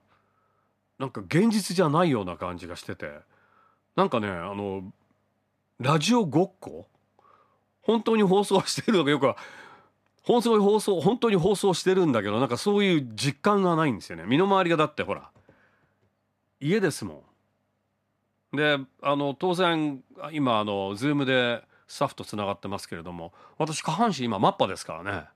なんか現実じゃないような感じがしててなんかねあのー、ラジオごっこ。本当に放送はしてるのがよく放送本当に放送してるんだけどなんかそういう実感がないんですよね。身の回りがだってほら家ですもんであの当然今 Zoom でスタッフと繋がってますけれども私下半身今マッパですからね